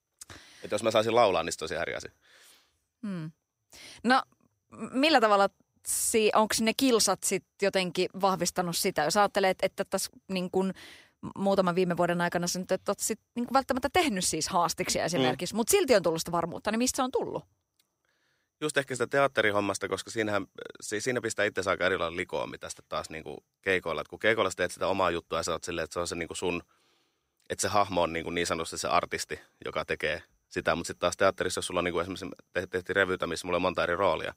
Että jos mä saisin laulaa, niin se tosi hmm. No, millä tavalla si, onko ne kilsat sitten jotenkin vahvistanut sitä? Jos ajattelee, että et tässä niin muutaman viime vuoden aikana olet niin välttämättä tehnyt siis haastiksia esimerkiksi, hmm. mutta silti on tullut varmuutta, niin mistä se on tullut? Just ehkä sitä teatterihommasta, koska siinähän, si, siinä pistää itse aika aika erilainen mitä tästä taas keikoilla. Niin kun keikoilla, kun keikoilla teet sitä omaa juttua ja sille että se on se niin sun, että se hahmo on niin, niin sanotusti se artisti, joka tekee. Mutta sitten taas teatterissa, jos sulla on niinku esimerkiksi tehty revytä, missä mulla on monta eri roolia,